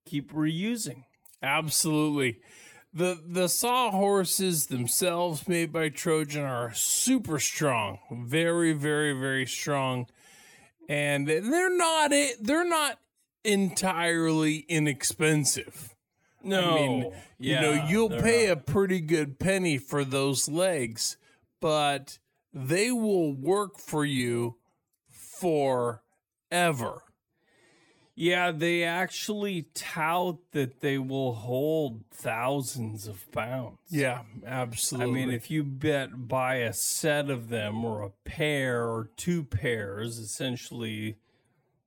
keep reusing. Absolutely. The the saw horses themselves made by Trojan are super strong, very very very strong. And they're not they're not entirely inexpensive. No, i mean you yeah, know you'll pay not. a pretty good penny for those legs but they will work for you forever yeah they actually tout that they will hold thousands of pounds yeah absolutely i mean if you bet, buy a set of them or a pair or two pairs essentially